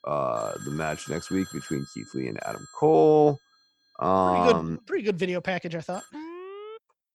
uh, the match next week between Keith Lee and Adam Cole. Um, pretty, good, pretty good video package. I thought,